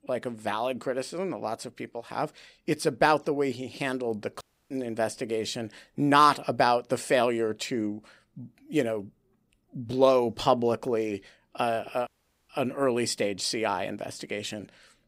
like a valid criticism that lots of people have, it's about the way he handled the Clinton investigation, not about the failure to you know, blow publicly uh, a, an early stage CI investigation.